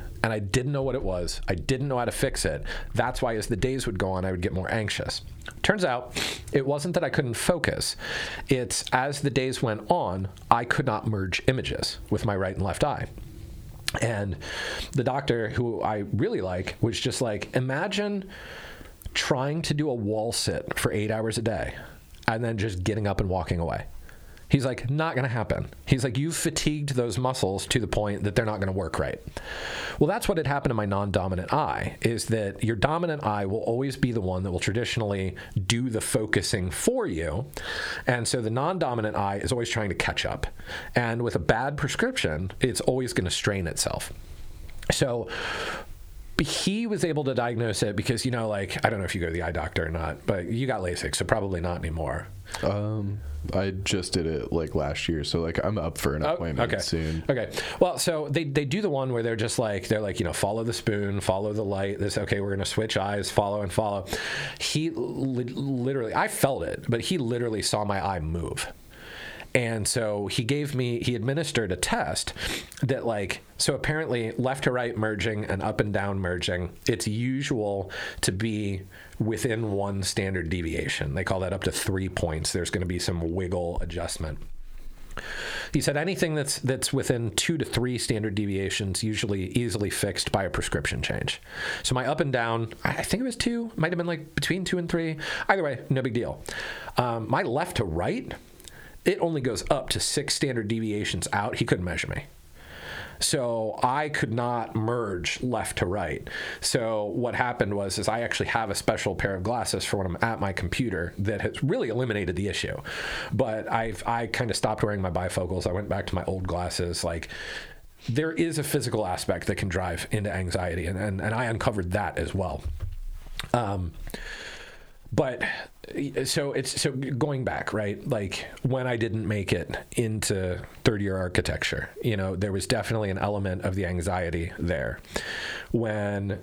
and I didn't know what it was. I didn't know how to fix it. That's why as the days would go on, I would get more anxious. Turns out it wasn't that I couldn't focus. It's as the days went on, I could not merge images with my right and left eye. And the doctor who I really like was just like, Imagine trying to do a wall sit for eight hours a day and then just getting up and walking away. He's like, Not gonna happen he's like you've fatigued those muscles to the point that they're not going to work right well that's what had happened to my non-dominant eye is that your dominant eye will always be the one that will traditionally do the focusing for you and so the non-dominant eye is always trying to catch up and with a bad prescription it's always going to strain itself so he was able to diagnose it because you know like i don't know if you go to the eye doctor or not but you got lasik so probably not anymore um I just did it like last year. So, like, I'm up for an appointment oh, okay. soon. Okay. Well, so they, they do the one where they're just like, they're like, you know, follow the spoon, follow the light. This, okay, we're going to switch eyes, follow and follow. He li- literally, I felt it, but he literally saw my eye move. And so he gave me, he administered a test that, like, so apparently left to right merging and up and down merging, it's usual to be within one standard deviation. They call that up to three points. There's going to be some wiggle adjustment. He said anything that's that's within two to three standard deviations usually easily fixed by a prescription change. So my up and down, I think it was two, might have been like between two and three. Either way, no big deal. Um, my left to right, it only goes up to six standard deviations out. He couldn't measure me. So I could not merge left to right so what happened was is i actually have a special pair of glasses for when i'm at my computer that has really eliminated the issue but i i kind of stopped wearing my bifocals i went back to my old glasses like there is a physical aspect that can drive into anxiety and, and, and i uncovered that as well um, but so it's so going back right like when i didn't make it into third year architecture you know there was definitely an element of the anxiety there when,